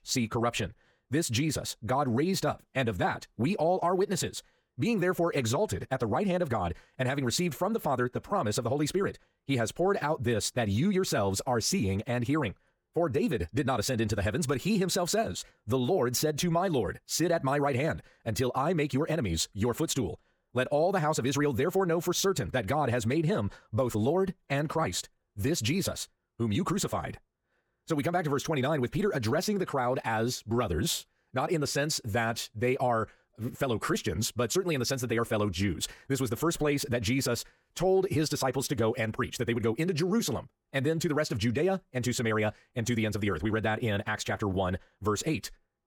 see corruption. This Jesus God raised up, and of that we all are witnesses. Being therefore exalted at the right hand of God, and having received from the Father the promise of the Holy Spirit, he has poured out this that you yourselves are seeing and hearing. For David did not ascend into the heavens, but he himself says, The Lord said to my Lord, Sit at my right hand. Until I make your enemies your footstool. Let all the house of Israel therefore know for certain that God has made him both Lord and Christ, this Jesus whom you crucified. So we come back to verse 29 with Peter addressing the crowd as brothers, not in the sense that they are. Fellow Christians, but certainly in the sense that they are fellow Jews. This was the first place that Jesus told his disciples to go and preach, that they would go into Jerusalem and then to the rest of Judea and to Samaria and to the ends of the earth. We read that in Acts chapter 1, verse 8.